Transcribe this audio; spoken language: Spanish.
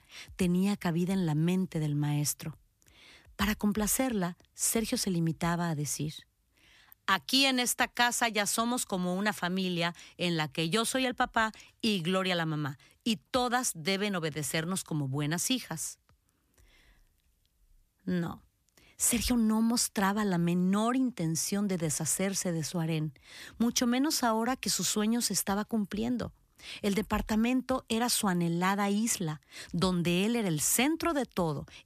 tenía cabida en la mente del maestro. Para complacerla, Sergio se limitaba a decir, aquí en esta casa ya somos como una familia en la que yo soy el papá y Gloria la mamá, y todas deben obedecernos como buenas hijas. No. Sergio no mostraba la menor intención de deshacerse de su harén, mucho menos ahora que su sueño se estaba cumpliendo. El departamento era su anhelada isla, donde él era el centro de todo,